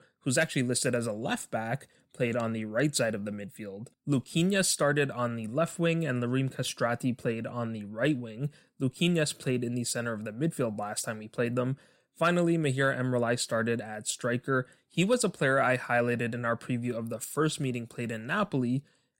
who's actually listed as a left-back, played on the right side of the midfield. Lukinhas started on the left wing and Larim Castrati played on the right wing. Lukinhas played in the center of the midfield last time we played them. Finally, Mihir Emreli started at striker. He was a player I highlighted in our preview of the first meeting played in Napoli